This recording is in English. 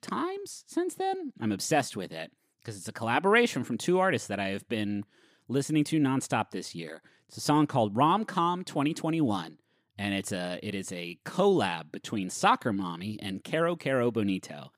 times since then. I'm obsessed with it because it's a collaboration from two artists that i have been listening to nonstop this year it's a song called rom-com 2021 and it is a it is a collab between soccer mommy and caro caro bonito